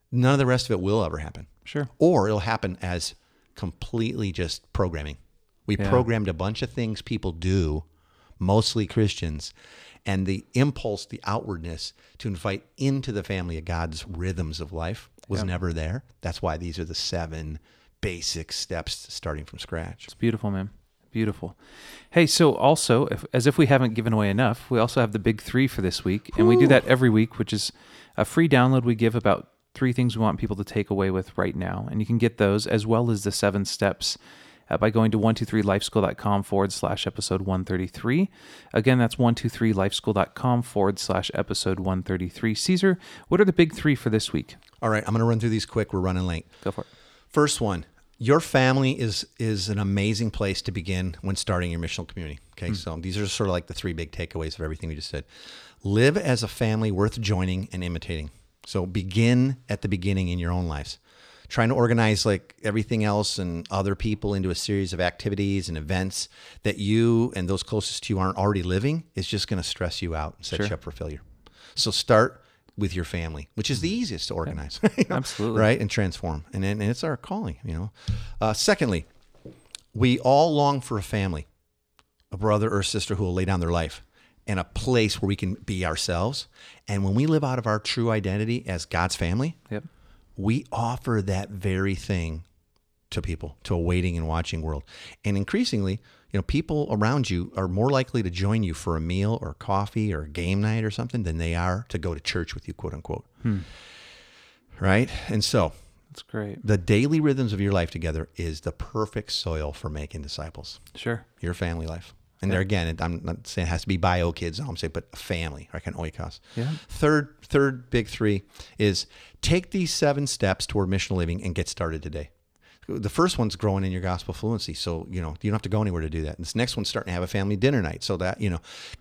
none of the rest of it will ever happen. Sure. Or it'll happen as completely just programming. We yeah. programmed a bunch of things people do, mostly Christians, and the impulse, the outwardness to invite into the family of God's rhythms of life was yep. never there. That's why these are the seven basic steps starting from scratch. It's beautiful, man. Beautiful. Hey, so also, if, as if we haven't given away enough, we also have the big three for this week. And Ooh. we do that every week, which is a free download we give about three things we want people to take away with right now. And you can get those as well as the seven steps uh, by going to 123lifeschool.com forward slash episode 133. Again, that's 123lifeschool.com forward slash episode 133. Caesar, what are the big three for this week? All right, I'm going to run through these quick. We're running late. Go for it. First one. Your family is is an amazing place to begin when starting your missional community. Okay. Mm-hmm. So these are sort of like the three big takeaways of everything we just said. Live as a family worth joining and imitating. So begin at the beginning in your own lives. Trying to organize like everything else and other people into a series of activities and events that you and those closest to you aren't already living is just gonna stress you out and set sure. you up for failure. So start with your family which is the easiest to organize yeah, you know, absolutely. right and transform and, and it's our calling you know uh, secondly we all long for a family a brother or a sister who will lay down their life and a place where we can be ourselves and when we live out of our true identity as god's family yep. we offer that very thing to people to a waiting and watching world and increasingly you know people around you are more likely to join you for a meal or a coffee or a game night or something than they are to go to church with you quote unquote hmm. right and so that's great the daily rhythms of your life together is the perfect soil for making disciples sure your family life and okay. there again i'm not saying it has to be bio kids i'm saying but a family like an oikos. yeah third third big 3 is take these seven steps toward mission living and get started today the first one's growing in your gospel fluency so you know you don't have to go anywhere to do that And this next one's starting to have a family dinner night so that you know